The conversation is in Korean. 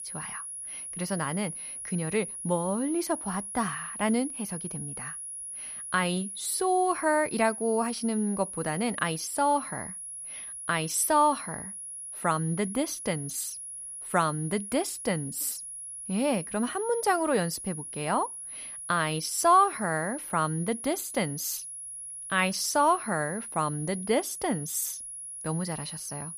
좋아요. 그래서 나는 그녀를 멀리서 봤다라는 해석이 됩니다. I saw her 이라고 하시는 것보다는 I saw her, I saw her from the distance, from the distance. 예, 그럼 한 문장으로 연습해 볼게요. I saw her from the distance, I saw her from the distance. 너무 잘 하셨어요.